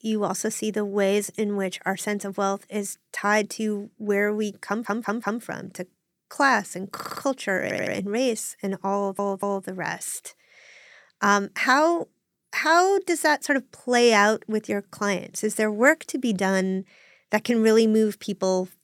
you also see the ways in which our sense of wealth is tied to where we come from, to class and culture and race and all the rest. Um, how how does that sort of play out with your clients? Is there work to be done that can really move people